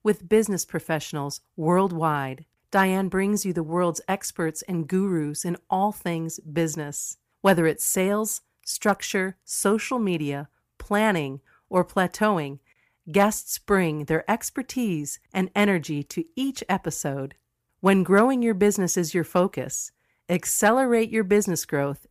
with business professionals worldwide. Diane brings you the world's experts and gurus in all things business, whether it's sales, structure, social media, planning, Or plateauing, guests bring their expertise and energy to each episode. When growing your business is your focus, accelerate your business growth